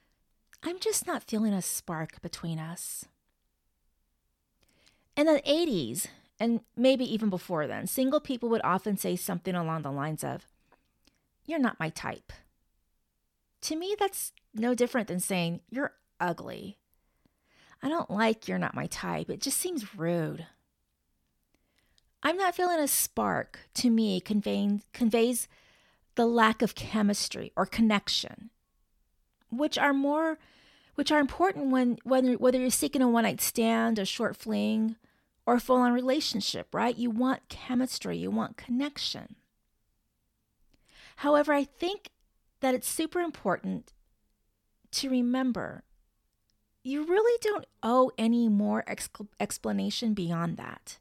I'm just not feeling a spark between us. In the 80s, and maybe even before then, single people would often say something along the lines of, you're not my type. To me, that's no different than saying, you're ugly. I don't like you're not my type. It just seems rude. I'm not feeling a spark to me conveying conveys the lack of chemistry or connection, which are more, which are important when whether whether you're seeking a one-night stand, a short fling, or a full-on relationship, right? You want chemistry, you want connection. However, I think that it's super important to remember you really don't owe any more explanation beyond that.